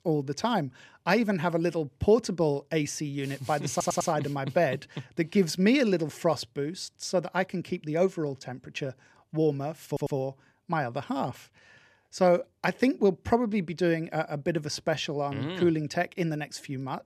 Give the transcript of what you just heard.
all the time. I even have a little portable AC unit by the side of my bed that gives me a little frost boost so that I can keep the overall temperature warmer for my other half. So I think we'll probably be doing a, a bit of a special on mm. cooling tech in the next few